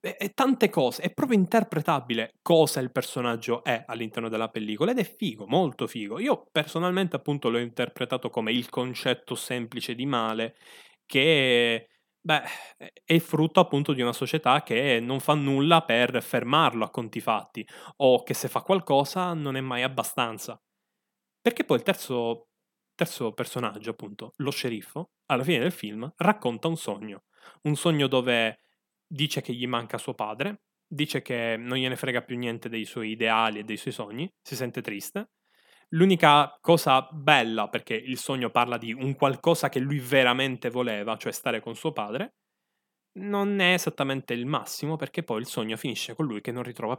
è, è tante cose. È proprio interpretabile cosa il personaggio è all'interno della pellicola ed è figo, molto figo. Io personalmente, appunto, l'ho interpretato come il concetto semplice di male, che beh, è frutto, appunto, di una società che non fa nulla per fermarlo a conti fatti, o che se fa qualcosa non è mai abbastanza. Perché poi il terzo, terzo personaggio, appunto, lo sceriffo, alla fine del film racconta un sogno. Un sogno dove dice che gli manca suo padre, dice che non gliene frega più niente dei suoi ideali e dei suoi sogni, si sente triste. L'unica cosa bella, perché il sogno parla di un qualcosa che lui veramente voleva, cioè stare con suo padre, non è esattamente il massimo perché poi il sogno finisce con lui che non ritrova